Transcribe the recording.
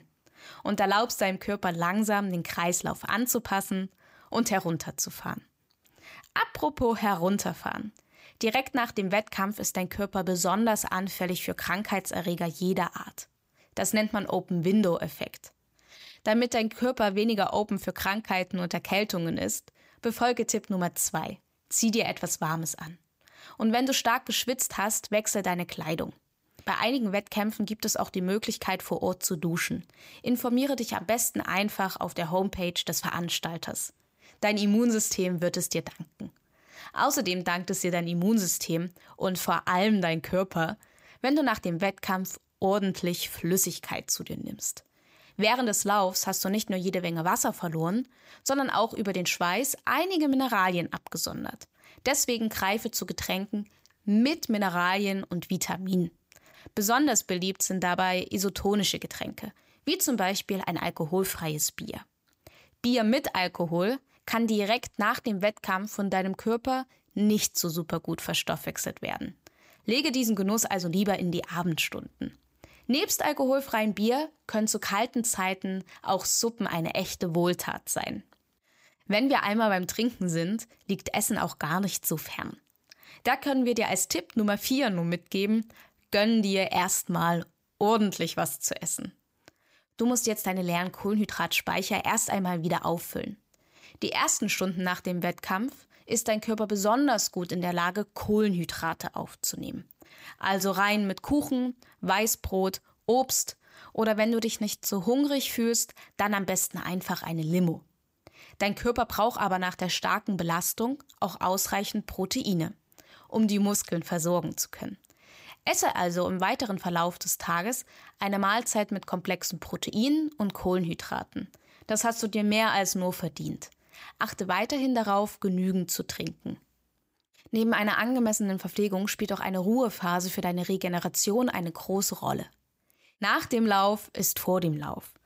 und erlaubst deinem Körper langsam den Kreislauf anzupassen und herunterzufahren. Apropos herunterfahren. Direkt nach dem Wettkampf ist dein Körper besonders anfällig für Krankheitserreger jeder Art. Das nennt man Open Window Effekt. Damit dein Körper weniger open für Krankheiten und Erkältungen ist, befolge Tipp Nummer 2. Zieh dir etwas warmes an. Und wenn du stark geschwitzt hast, wechsle deine Kleidung. Bei einigen Wettkämpfen gibt es auch die Möglichkeit, vor Ort zu duschen. Informiere dich am besten einfach auf der Homepage des Veranstalters. Dein Immunsystem wird es dir danken. Außerdem dankt es dir dein Immunsystem und vor allem dein Körper, wenn du nach dem Wettkampf ordentlich Flüssigkeit zu dir nimmst. Während des Laufs hast du nicht nur jede Menge Wasser verloren, sondern auch über den Schweiß einige Mineralien abgesondert. Deswegen greife zu Getränken mit Mineralien und Vitaminen. Besonders beliebt sind dabei isotonische Getränke, wie zum Beispiel ein alkoholfreies Bier. Bier mit Alkohol kann direkt nach dem Wettkampf von deinem Körper nicht so super gut verstoffwechselt werden. Lege diesen Genuss also lieber in die Abendstunden. Nebst alkoholfreiem Bier können zu kalten Zeiten auch Suppen eine echte Wohltat sein. Wenn wir einmal beim Trinken sind, liegt Essen auch gar nicht so fern. Da können wir dir als Tipp Nummer 4 nur mitgeben, gönn dir erstmal ordentlich was zu essen. Du musst jetzt deine leeren Kohlenhydratspeicher erst einmal wieder auffüllen. Die ersten Stunden nach dem Wettkampf ist dein Körper besonders gut in der Lage, Kohlenhydrate aufzunehmen. Also rein mit Kuchen, Weißbrot, Obst oder wenn du dich nicht so hungrig fühlst, dann am besten einfach eine Limo. Dein Körper braucht aber nach der starken Belastung auch ausreichend Proteine, um die Muskeln versorgen zu können. Esse also im weiteren Verlauf des Tages eine Mahlzeit mit komplexen Proteinen und Kohlenhydraten. Das hast du dir mehr als nur verdient. Achte weiterhin darauf, genügend zu trinken. Neben einer angemessenen Verpflegung spielt auch eine Ruhephase für deine Regeneration eine große Rolle. Nach dem Lauf ist vor dem Lauf.